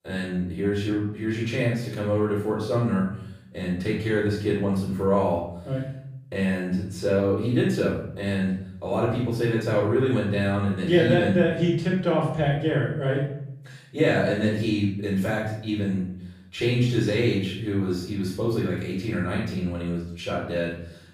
and here's your here's your chance to come over to Fort Sumner.' And take care of this kid once and for all. Right. And so he did so. And a lot of people say that's how it really went down. And that yeah, he that, even, that he tipped off Pat Garrett, right? Yeah, and that he in fact even changed his age. Who was he was supposedly like eighteen or nineteen when he was shot dead,